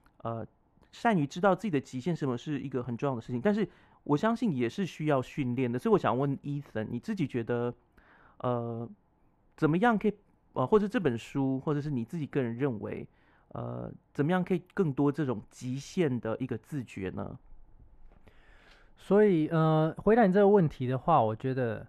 呃，善于知道自己的极限是什么是一个很重要的事情。但是我相信也是需要训练的。所以我想问伊森，你自己觉得呃怎么样可以啊、呃？或者这本书，或者是你自己个人认为？呃，怎么样可以更多这种极限的一个自觉呢？所以，呃，回答你这个问题的话，我觉得